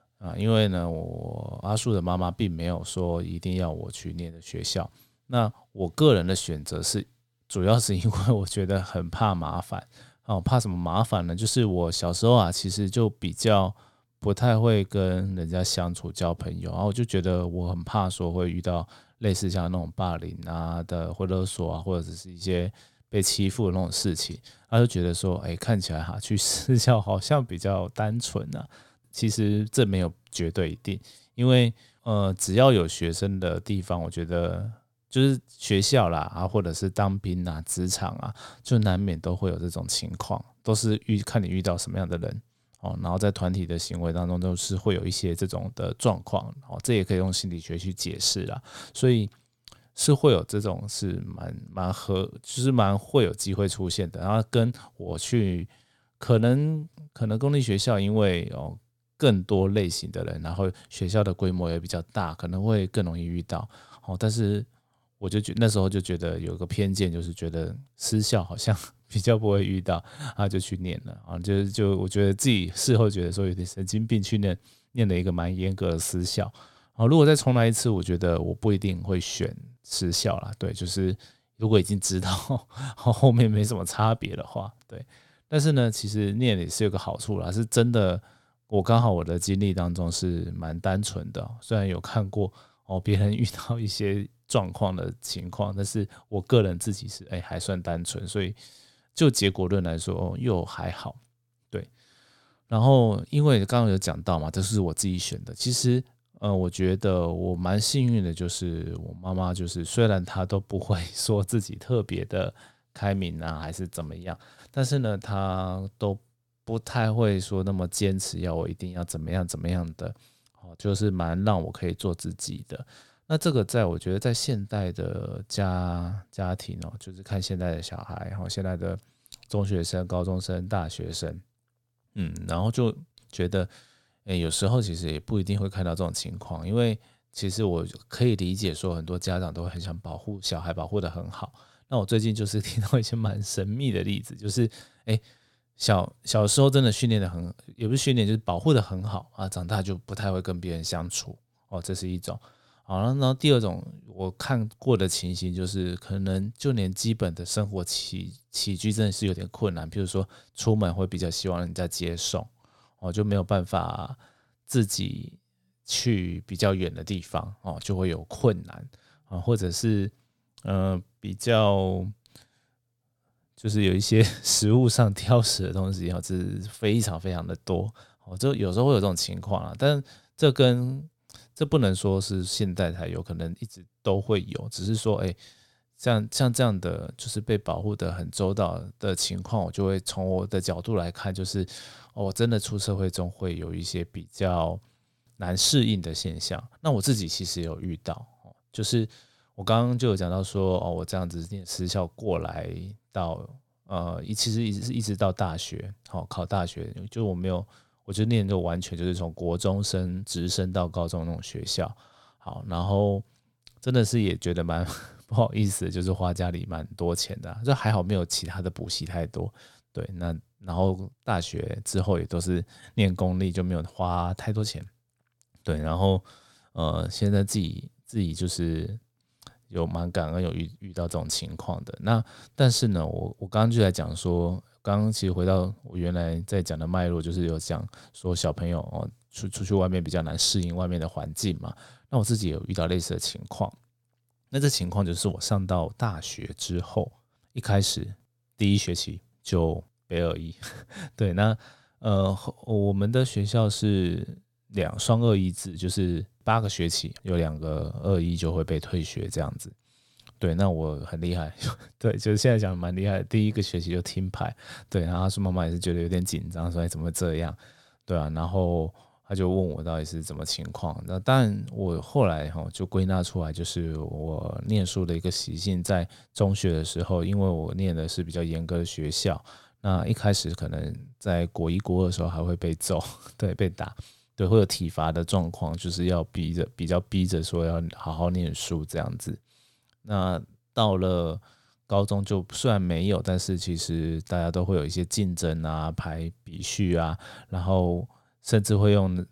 。啊，因为呢，我阿树的妈妈并没有说一定要我去念的学校。那我个人的选择是，主要是因为我觉得很怕麻烦。哦，怕什么麻烦呢？就是我小时候啊，其实就比较不太会跟人家相处、交朋友。然后我就觉得我很怕说会遇到类似像那种霸凌啊的，或勒索啊，或者是一些被欺负的那种事情、啊。他就觉得说，哎，看起来哈、啊、去私校好像比较单纯啊。其实这没有绝对一定，因为呃，只要有学生的地方，我觉得就是学校啦啊，或者是当兵啊、职场啊，就难免都会有这种情况，都是遇看你遇到什么样的人哦、喔，然后在团体的行为当中都是会有一些这种的状况哦，这也可以用心理学去解释啦。所以是会有这种是蛮蛮和，就是蛮会有机会出现的。然后跟我去，可能可能公立学校，因为哦、喔。更多类型的人，然后学校的规模也比较大，可能会更容易遇到。哦，但是我就觉那时候就觉得有一个偏见，就是觉得私校好像比较不会遇到，啊，就去念了啊，就是就我觉得自己事后觉得说有点神经病去念念了一个蛮严格的私校。好，如果再重来一次，我觉得我不一定会选私校啦。对，就是如果已经知道后面没什么差别的话，对。但是呢，其实念也是有个好处啦，是真的。我刚好我的经历当中是蛮单纯的，虽然有看过哦别人遇到一些状况的情况，但是我个人自己是诶、欸、还算单纯，所以就结果论来说又还好。对，然后因为刚刚有讲到嘛，这是我自己选的。其实呃，我觉得我蛮幸运的，就是我妈妈就是虽然她都不会说自己特别的开明啊，还是怎么样，但是呢，她都。不太会说那么坚持，要我一定要怎么样怎么样的，就是蛮让我可以做自己的。那这个在我觉得，在现代的家家庭哦，就是看现在的小孩，然后现在的中学生、高中生、大学生，嗯，然后就觉得，哎，有时候其实也不一定会看到这种情况，因为其实我可以理解说，很多家长都很想保护小孩，保护的很好。那我最近就是听到一些蛮神秘的例子，就是哎、欸。小小时候真的训练的很，也不是训练，就是保护的很好啊。长大就不太会跟别人相处哦，这是一种。好了，那第二种我看过的情形，就是可能就连基本的生活起起居真的是有点困难。比如说出门会比较希望人家接送哦，就没有办法自己去比较远的地方哦，就会有困难啊，或者是呃比较。就是有一些食物上挑食的东西哈，是非常非常的多哦。就有时候会有这种情况啊，但这跟这不能说是现代才有可能，一直都会有。只是说，哎，像像这样的就是被保护的很周到的情况，我就会从我的角度来看，就是我真的出社会中会有一些比较难适应的现象。那我自己其实也有遇到哦，就是。我刚刚就有讲到说，哦，我这样子念私校过来到呃，一其实一直是一直到大学，好考大学就我没有，我就念就完全就是从国中升直升到高中那种学校，好，然后真的是也觉得蛮不好意思的，就是花家里蛮多钱的、啊，就还好没有其他的补习太多，对，那然后大学之后也都是念公立，就没有花太多钱，对，然后呃，现在自己自己就是。有蛮感恩有遇遇到这种情况的那，但是呢，我我刚刚就在讲说，刚刚其实回到我原来在讲的脉络，就是有讲说小朋友哦出出去外面比较难适应外面的环境嘛。那我自己有遇到类似的情况，那这情况就是我上到大学之后，一开始第一学期就北二一，对，那呃我们的学校是。两双二一制就是八个学期有两个二一就会被退学这样子，对，那我很厉害，对，就是现在讲蛮厉害的，第一个学期就听牌，对，然后他妈妈也是觉得有点紧张，说哎怎么这样，对啊，然后他就问我到底是怎么情况，那但我后来哈就归纳出来，就是我念书的一个习性，在中学的时候，因为我念的是比较严格的学校，那一开始可能在国一国二的时候还会被揍，对，被打。对，会有体罚的状况，就是要逼着，比较逼着说要好好念书这样子。那到了高中，就虽然没有，但是其实大家都会有一些竞争啊、排比序啊，然后甚至会用